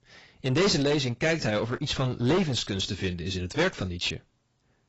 In deze lezing kijkt hij of er iets van levenskunst te vinden is in het werk van Nietzsche.